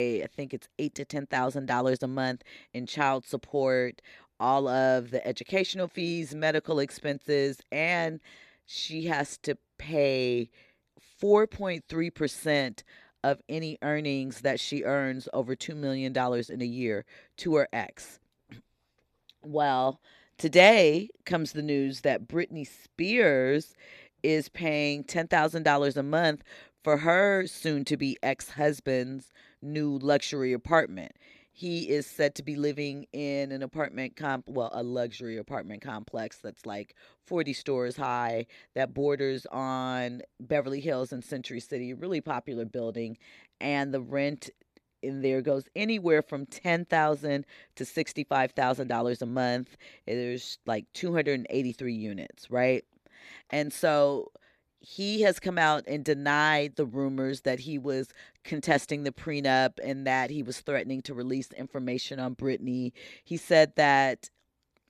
i think it's eight to ten thousand dollars a month in child support all of the educational fees medical expenses and she has to pay 4.3% of any earnings that she earns over $2 million in a year to her ex. Well, today comes the news that Britney Spears is paying $10,000 a month for her soon to be ex husband's new luxury apartment. He is said to be living in an apartment comp well, a luxury apartment complex that's like forty stores high that borders on Beverly Hills and Century City, a really popular building. And the rent in there goes anywhere from ten thousand to sixty five thousand dollars a month. And there's like two hundred and eighty three units, right? And so he has come out and denied the rumors that he was contesting the prenup and that he was threatening to release information on brittany. he said that,